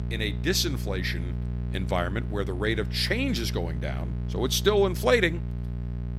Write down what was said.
in a disinflation environment where the rate of change is going down so it's still inflating